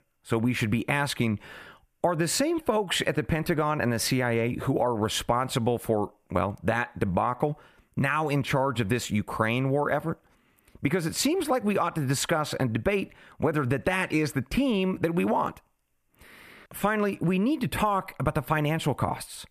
So we should be asking are the same folks at the Pentagon and the CIA who are responsible for, well, that debacle now in charge of this Ukraine war effort? Because it seems like we ought to discuss and debate whether that, that is the team that we want. Finally, we need to talk about the financial costs.